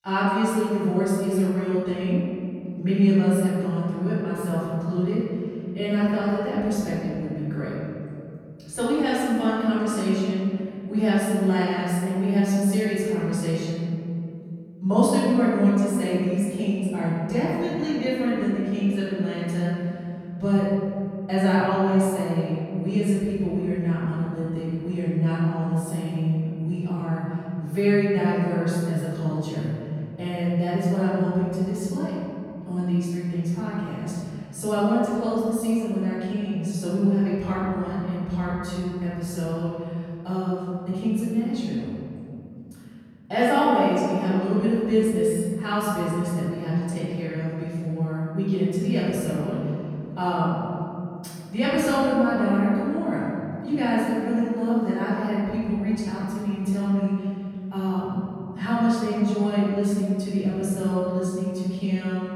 obviously divorce is a real thing many of us have gone through it myself included and I thought that that perspective would be great so we have some fun conversation we have some laughs and we have some serious conversation most of you are going to say these kings are definitely different than the kings of Atlanta but as I always say, we as a people, we are not monolithic. We are not all the same. We are very diverse as a culture. And that is what I'm hoping to display on these three things podcast. So I wanted to close the season with our Kings. So we will have a part one and part two episode of the Kings of Nashville. As always, we have a little bit of business, house business that we have to take care of before we get into the episode. Um, the episode with my daughter, Kimora. You guys have really loved that. I've had people reach out to me and tell me um, how much they enjoyed listening to the episode, listening to Kim